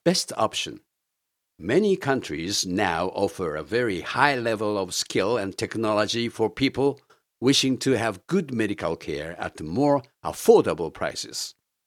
best option. Many countries now offer a very high level of skill and technology for people. Wishing to have good medical care at more affordable prices.